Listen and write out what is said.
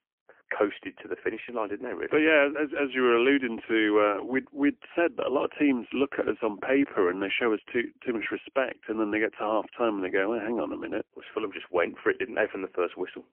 coasted to the finishing line, didn't they, really? But yeah, as, as you were alluding to, uh, we'd, we'd said that a lot of teams look at us on paper and they show us too, too much respect. And then they get to half time and they go, well, hang on a minute. Was Fulham just went for it, didn't they, from the first whistle?